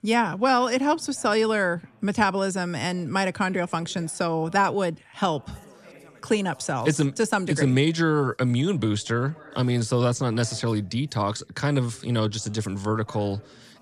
Yeah. Well, it helps with cellular metabolism and mitochondrial function. So that would help clean up cells it's a, to some degree. It's a major immune booster. I mean, so that's not necessarily detox, kind of, you know, just a different vertical